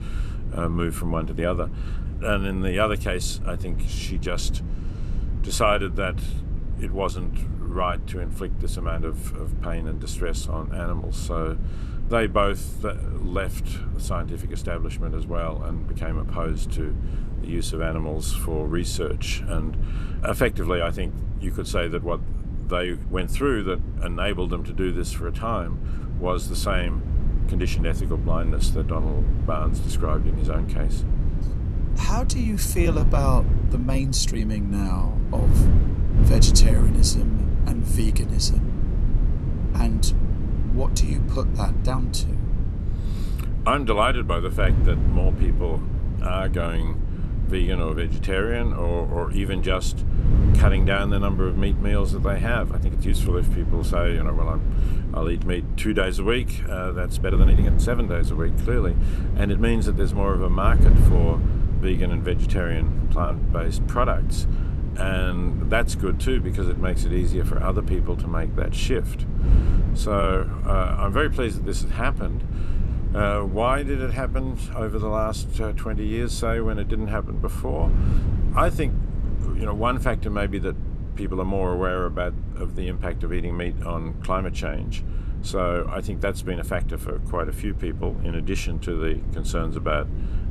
uh, move from one to the other. And in the other case, I think she just decided that it wasn't right to inflict this amount of, of pain and distress on animals. So they both left the scientific establishment as well and became opposed to. The use of animals for research. And effectively, I think you could say that what they went through that enabled them to do this for a time was the same conditioned ethical blindness that Donald Barnes described in his own case. How do you feel about the mainstreaming now of vegetarianism and veganism? And what do you put that down to? I'm delighted by the fact that more people. Are going vegan or vegetarian, or or even just cutting down the number of meat meals that they have. I think it's useful if people say, you know, well, I'm, I'll eat meat two days a week. Uh, that's better than eating it seven days a week, clearly. And it means that there's more of a market for vegan and vegetarian plant-based products, and that's good too because it makes it easier for other people to make that shift. So uh, I'm very pleased that this has happened. Uh, why did it happen over the last uh, twenty years? Say when it didn't happen before. I think you know one factor may be that people are more aware about of the impact of eating meat on climate change. So I think that's been a factor for quite a few people. In addition to the concerns about